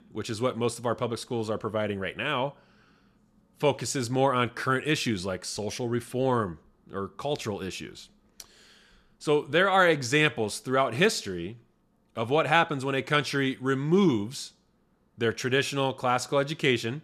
which is what most of our public schools are providing right now, Focuses more on current issues like social reform or cultural issues. So, there are examples throughout history of what happens when a country removes their traditional classical education